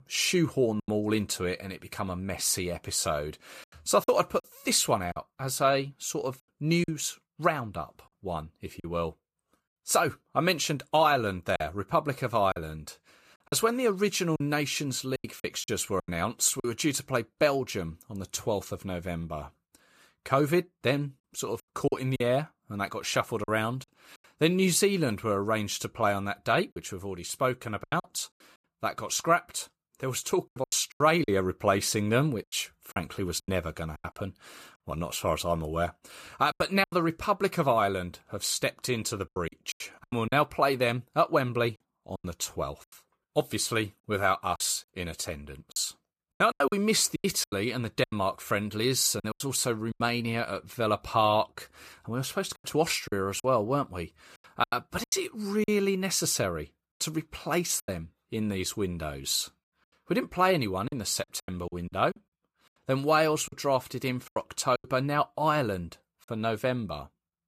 shoehorn them all into it and it become a messy episode. So I thought I'd put this one out as a sort of news roundup one, if you will. So I mentioned Ireland there, Republic of Ireland. As when the original Nations League fixtures were announced, we were due to play Belgium on the 12th of November. Covid then sort of caught in the air. And that got shuffled around. Then New Zealand were arranged to play on that date, which we've already spoken about. That got scrapped. There was talk of Australia replacing them, which frankly was never going to happen. Well, not as far as I'm aware. Uh, but now the Republic of Ireland have stepped into the breach and will now play them at Wembley on the 12th. Obviously without us in attendance. Now I know we missed the Italy and the Denmark friendlies and there was also Romania at Vela Park and we were supposed to go to Austria as well, weren't we? Uh, but is it really necessary to replace them in these windows? We didn't play anyone in the September window. Then Wales were drafted in for October, now Ireland for November.